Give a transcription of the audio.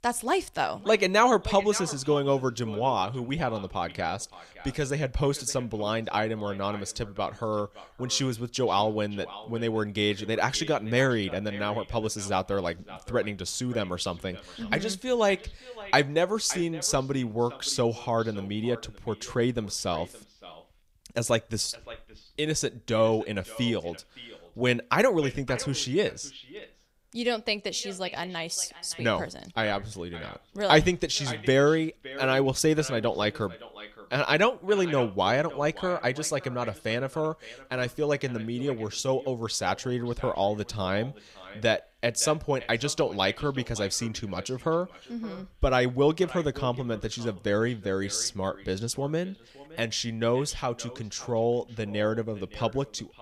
That's life, though. Like, and now her publicist is going over Jumwa, who we had on the podcast, because they had posted some blind item or anonymous tip about her when she was with Joe Alwyn that when they were engaged, and they'd actually gotten married. And then now her publicist is out there, like, threatening to sue them or something. Mm-hmm. I just feel like i've never seen somebody work so hard in the media to portray themselves as like this innocent doe in a field when i don't really think that's who she is you don't think that she's like a nice sweet no, person i absolutely do not really i think that she's very and i will say this and i don't like her and i don't really know why i don't like her i just like i'm not a fan of her and i feel like in the media we're so oversaturated with her all the time that at some point I just don't like her because I've seen too much of her. Mm-hmm. But I will give her the compliment that she's a very, very smart businesswoman, and she knows how to control the narrative of the public to